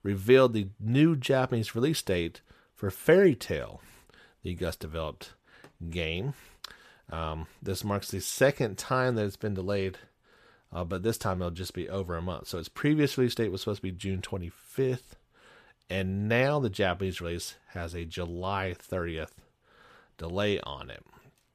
revealed the new Japanese release date for Fairy Tail, the Gust developed game. Um, this marks the second time that it's been delayed, uh, but this time it'll just be over a month. So, its previous release date was supposed to be June 25th, and now the Japanese release has a July 30th delay on it.